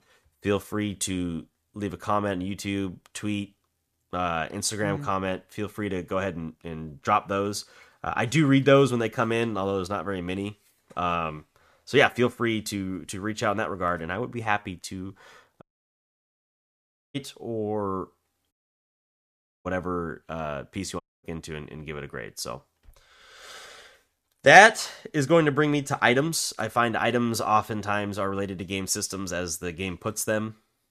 feel free to. Leave a comment on YouTube, tweet, uh, Instagram mm-hmm. comment. Feel free to go ahead and, and drop those. Uh, I do read those when they come in, although there's not very many. Um, so, yeah, feel free to, to reach out in that regard. And I would be happy to uh, extrapolate or whatever uh, piece you want look into and, and give it a grade. So, that is going to bring me to items. I find items oftentimes are related to game systems as the game puts them.